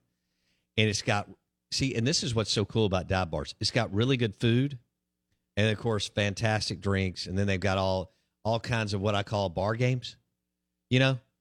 and it's got. See, and this is what's so cool about dive bars. It's got really good food, and of course, fantastic drinks. And then they've got all all kinds of what I call bar games. You know,